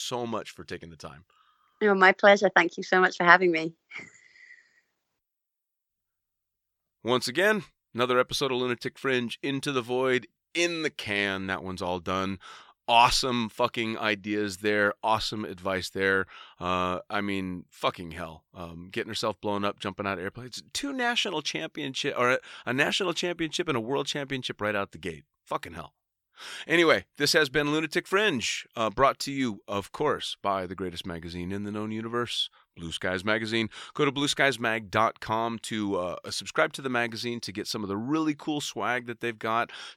so much for taking the time. You're oh, my pleasure. Thank you so much for having me. Once again, another episode of Lunatic Fringe into the void in the can. That one's all done. Awesome fucking ideas there. Awesome advice there. Uh, I mean, fucking hell. Um, getting herself blown up, jumping out of airplanes. Two national championship or a, a national championship and a world championship right out the gate. Fucking hell. Anyway, this has been Lunatic Fringe, uh, brought to you, of course, by the greatest magazine in the known universe. Blue Skies Magazine. Go to blueskiesmag.com to uh, subscribe to the magazine to get some of the really cool swag that they've got.